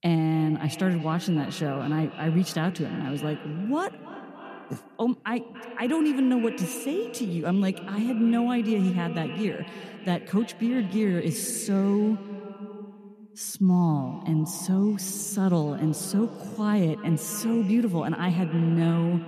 and I started watching that show and I I reached out to him and I was like what Oh I, I don't even know what to say to you. I'm like I had no idea he had that gear. That coach beard gear is so small and so subtle and so quiet and so beautiful and I had no